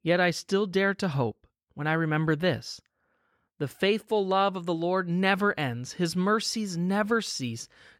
Yet I still dare to hope when I remember this. The faithful love of the Lord never ends. His mercies never cease.